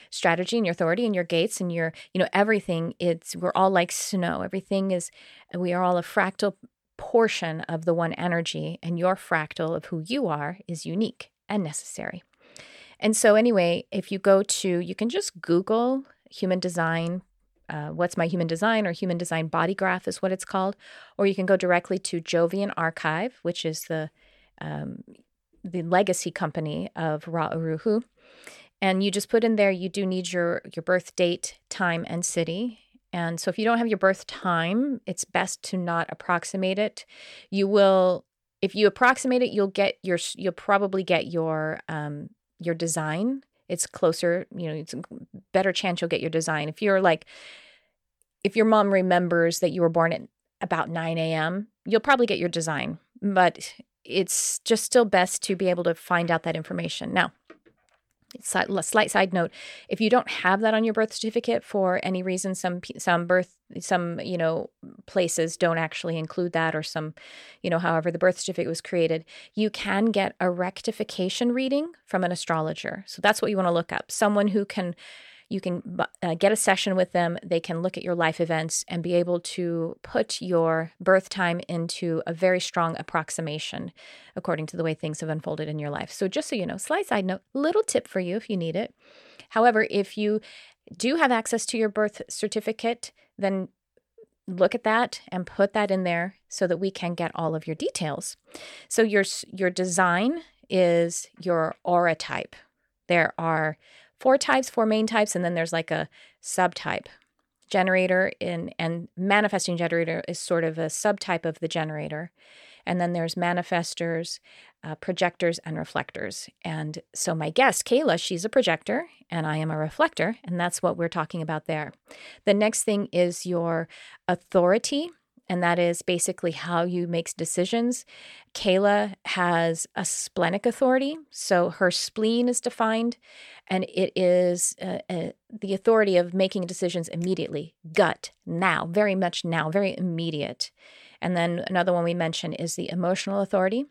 strategy and your authority and your gates and your, you know, everything, it's, we're all like snow. Everything is, we are all a fractal portion of the one energy and your fractal of who you are is unique and necessary. And so, anyway, if you go to, you can just Google human design, uh, what's my human design or human design body graph is what it's called, or you can go directly to Jovian Archive, which is the, um, the legacy company of Ra Uruhu. And you just put in there, you do need your, your birth date, time, and city. And so if you don't have your birth time, it's best to not approximate it. You will, if you approximate it, you'll get your, you'll probably get your, um, your design. It's closer, you know, it's a better chance you'll get your design. If you're like, if your mom remembers that you were born at about 9 a.m., you'll probably get your design. But, it's just still best to be able to find out that information. Now, it's a l- slight side note. If you don't have that on your birth certificate for any reason, some some birth some you know places don't actually include that, or some you know however the birth certificate was created, you can get a rectification reading from an astrologer. So that's what you want to look up. Someone who can. You can uh, get a session with them. They can look at your life events and be able to put your birth time into a very strong approximation, according to the way things have unfolded in your life. So, just so you know, slide side note, little tip for you if you need it. However, if you do have access to your birth certificate, then look at that and put that in there so that we can get all of your details. So, your your design is your aura type. There are Four types, four main types, and then there's like a subtype generator, in, and manifesting generator is sort of a subtype of the generator. And then there's manifestors, uh, projectors, and reflectors. And so my guest, Kayla, she's a projector, and I am a reflector. And that's what we're talking about there. The next thing is your authority. And that is basically how you make decisions. Kayla has a splenic authority. So her spleen is defined, and it is uh, uh, the authority of making decisions immediately, gut, now, very much now, very immediate. And then another one we mentioned is the emotional authority,